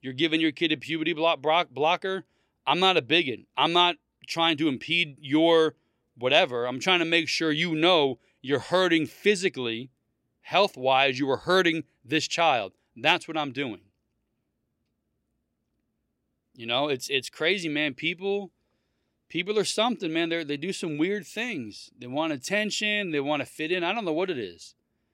you're giving your kid a puberty block blocker. I'm not a bigot. I'm not trying to impede your whatever. I'm trying to make sure you know you're hurting physically, health wise. You are hurting this child. That's what I'm doing. You know, it's it's crazy, man. People, people are something, man. They they do some weird things. They want attention. They want to fit in. I don't know what it is.